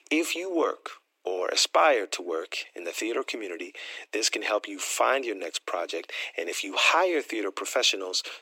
If you work or aspire to work in the theater community, this can help you find your next project. And if you hire theater professionals,